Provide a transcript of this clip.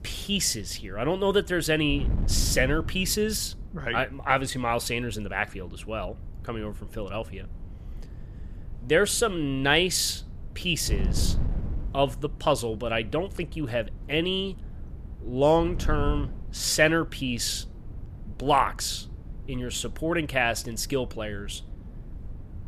pieces here. I don't know that there's any center pieces. Right. I, obviously, Miles Sanders in the backfield as well, coming over from Philadelphia. There's some nice pieces of the puzzle, but I don't think you have any long term centerpiece blocks in your supporting cast and skill players,